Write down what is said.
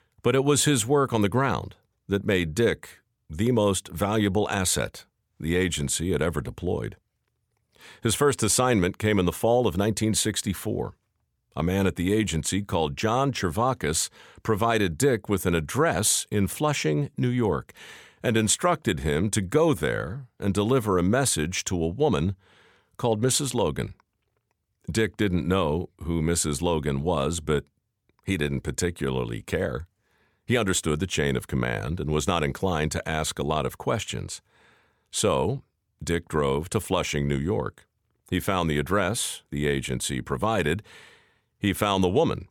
But it was his work on the ground that made Dick the most valuable asset the agency had ever deployed. His first assignment came in the fall of 1964. A man at the agency called John Chervakis provided Dick with an address in Flushing, New York, and instructed him to go there and deliver a message to a woman called Mrs. Logan. Dick didn't know who Mrs. Logan was, but he didn't particularly care. He understood the chain of command and was not inclined to ask a lot of questions. So, Dick drove to Flushing, New York. He found the address the agency provided. He found the woman